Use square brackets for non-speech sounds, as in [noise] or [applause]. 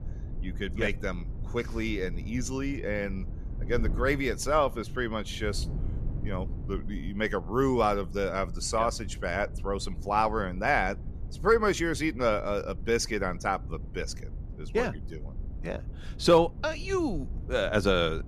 flour in that. It's pretty much you're eating a, a, a biscuit on top of a biscuit. Is what yeah. you're doing. Yeah. So uh, you, uh, as a as as a man who who knows the gentle South, you would you would be familiar with Alton Brown. [laughs]